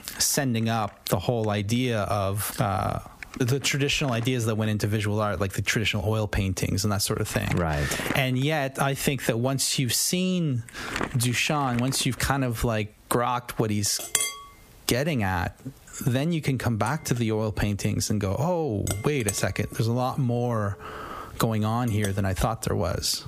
sending up the whole idea of uh, the traditional ideas that went into visual art like the traditional oil paintings and that sort of thing. Right. And yet, I think that once you've seen Duchamp, once you've kind of like grokked what he's getting at, then you can come back to the oil paintings and go, "Oh, wait a second, there's a lot more going on here than I thought there was."